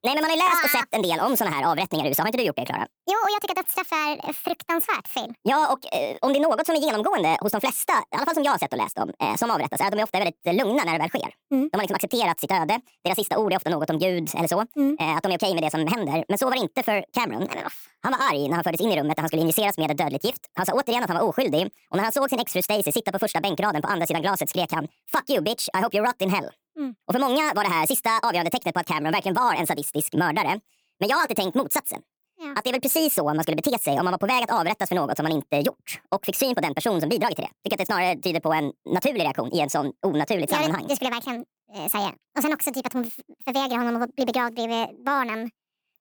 nej men man har ju läst ah. och sett en del om sådana här avrättningar i USA. Har inte du gjort det, Klara? Jo, och jag tycker att dödsstraff är fruktansvärt fel. Ja, och eh, om det är något som är genomgående hos de flesta, i alla fall som jag har sett och läst om, eh, som avrättas är att de är ofta är väldigt lugna när det väl sker. Mm. De har liksom accepterat sitt öde. Deras sista ord är ofta något om Gud, eller så. Mm. Eh, att de är okej okay med det som händer. Men så var det inte för Cameron. Nej, men han var arg när han föddes in i rummet där han skulle injiceras med ett dödligt gift. Han sa återigen att han var oskyldig. Och när han såg sin exfru Stacy sitta på första bänkraden på andra sidan glaset skrek han Fuck you, bitch! I hope you rot in hell. Mm. Och för många var det här sista avgörande tecknet på att Cameron verkligen var en sadistisk mördare. Men jag har alltid tänkt motsatsen. Ja. Att det är väl precis så man skulle bete sig om man var på väg att avrättas för något som man inte gjort och fick syn på den person som bidragit till det. Tycker att Det snarare tyder på en naturlig reaktion i ett sån onaturligt sammanhang. Ja, det, det skulle jag verkligen eh, säga. Och sen också typ att hon f- förvägrar honom att bli begravd bredvid barnen